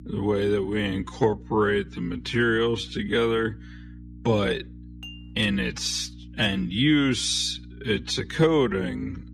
the way that we incorporate the materials together. But in its end use it's a coating